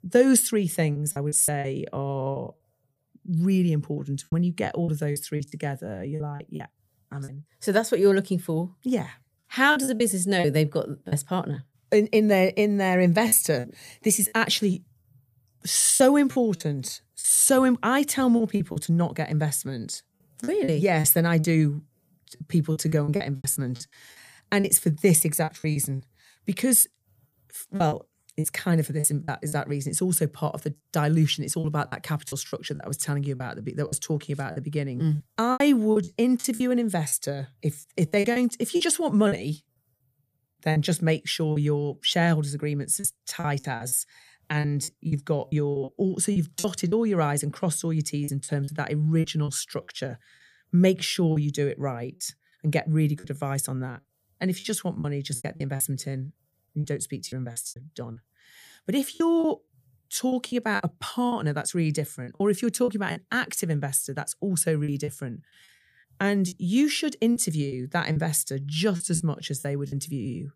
those three things I would say are really important. And when you get all of those three together, you're like, yeah, I'm in. So that's what you're looking for? Yeah how does a business know they've got the best partner in, in their in their investor this is actually so important so Im- i tell more people to not get investment really yes than i do people to go and get investment and it's for this exact reason because well it's kind of for this and that is that reason. It's also part of the dilution. It's all about that capital structure that I was telling you about, that I was talking about at the beginning. Mm. I would interview an investor if if they're going. To, if you just want money, then just make sure your shareholders' agreements as tight as, and you've got your so you've dotted all your I's and crossed all your t's in terms of that original structure. Make sure you do it right and get really good advice on that. And if you just want money, just get the investment in don't speak to your investor don but if you're talking about a partner that's really different or if you're talking about an active investor that's also really different and you should interview that investor just as much as they would interview you